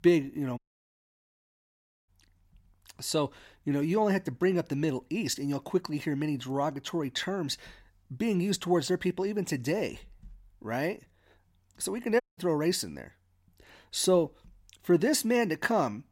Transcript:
big you know so you know you only have to bring up the middle east and you'll quickly hear many derogatory terms being used towards their people even today right so we can definitely throw race in there so for this man to come